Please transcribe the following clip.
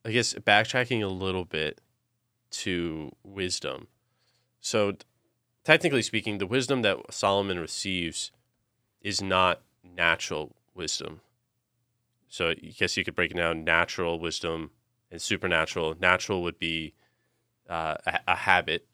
I guess backtracking a little bit to wisdom. So, t- technically speaking, the wisdom that Solomon receives is not natural wisdom. So I guess you could break it down: natural wisdom and supernatural. Natural would be uh, a, a habit